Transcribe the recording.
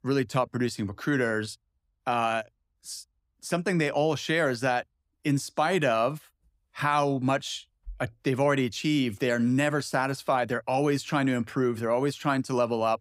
really top producing recruiters, uh, s- something they all share is that in spite of how much uh, they've already achieved. They're never satisfied. They're always trying to improve. They're always trying to level up.